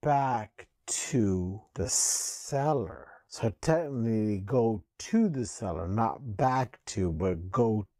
back to the seller. So technically they go to the seller, not back to, but go